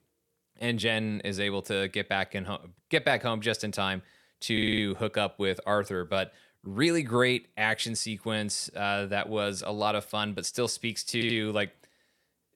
And Jen is able to get back, in ho- get back home just in time to hook up with Arthur. But Really great action sequence uh, that was a lot of fun, but still speaks to like